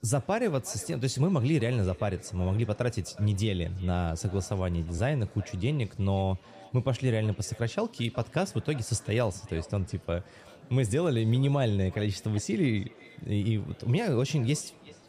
запариваться с тем... То есть мы могли реально запариться, мы могли потратить недели на согласование дизайна, кучу денег, но мы пошли реально по сокращалке, и подкаст в итоге состоялся. То есть он типа... Мы сделали минимальное количество усилий, и, и вот у меня очень есть...